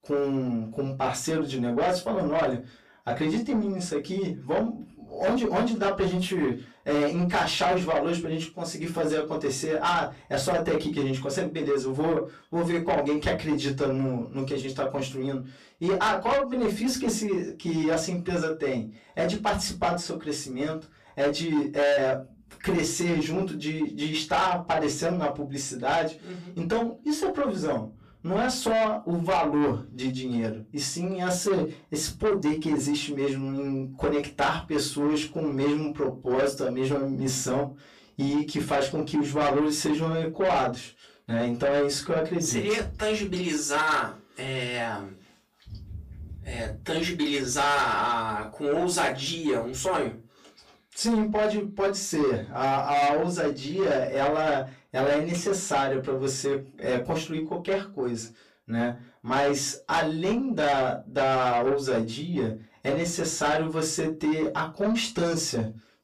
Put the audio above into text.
com, com um parceiro de negócio, falando: olha acredita em mim nisso aqui vamos onde, onde dá para a gente é, encaixar os valores para a gente conseguir fazer acontecer Ah, é só até aqui que a gente consegue beleza eu vou vou ver com alguém que acredita no, no que a gente está construindo e ah, qual qual é o benefício que esse que essa empresa tem é de participar do seu crescimento é de é, crescer junto de, de estar aparecendo na publicidade uhum. então isso é provisão não é só o valor de dinheiro, e sim essa, esse poder que existe mesmo em conectar pessoas com o mesmo propósito, a mesma missão e que faz com que os valores sejam ecoados. Né? Então é isso que eu acredito. Seria tangibilizar é... É, tangibilizar a... com ousadia um sonho? Sim, pode, pode ser. A, a ousadia, ela ela é necessária para você é, construir qualquer coisa, né? Mas além da, da ousadia, é necessário você ter a constância